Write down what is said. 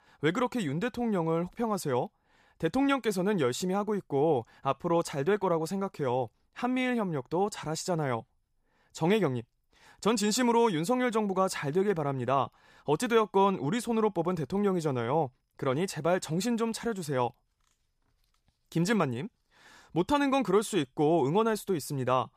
왜 그렇게 윤대통령을 혹평하세요? 대통령께서는 열심히 하고 있고, 앞으로 잘될 거라고 생각해요. 한미일 협력도 잘 하시잖아요. 정혜경님, 전 진심으로 윤석열 정부가 잘 되길 바랍니다. 어찌되었건 우리 손으로 뽑은 대통령이잖아요. 그러니 제발 정신 좀 차려주세요. 김진만님, 못하는 건 그럴 수 있고, 응원할 수도 있습니다.